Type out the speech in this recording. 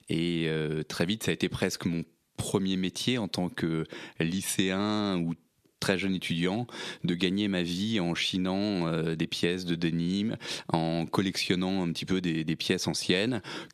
et très vite ça a été presque mon premier métier en tant que lycéen ou jeune étudiant de gagner ma vie en chinant euh, des pièces de denim en collectionnant un petit peu des, des pièces anciennes